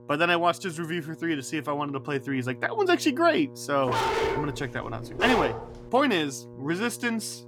but then i watched his review for three to see if i wanted to play three he's like that one's actually great so i'm going to check that one out soon. anyway point is resistance